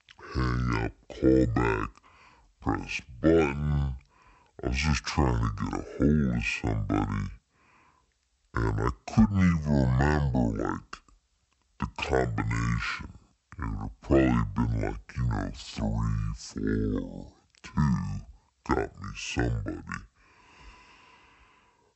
hang up, call back, press button. I was just trying to get a hold of somebody and I couldn't even remember like the combination. It would have probably been like, you know, three, four, two got me somebody.